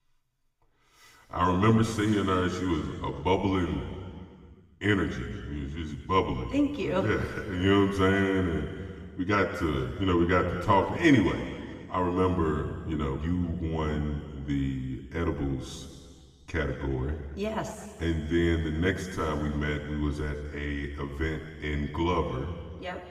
i remember seeing her she was a bubbling energy she was just bubbling thank you yeah. you know what i'm saying and we got to you know we got to talk anyway I remember, you know, you won the edibles category. Yes. And then the next time we met we was at a event in Glover. Yep.